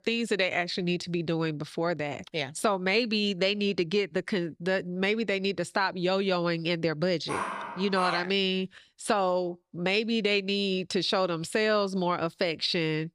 things that they actually need to be doing before that. Yeah. So maybe they need to get the the maybe they need to stop yo-yoing in their budget. You know what yeah. I mean? So maybe they need to show themselves more affection.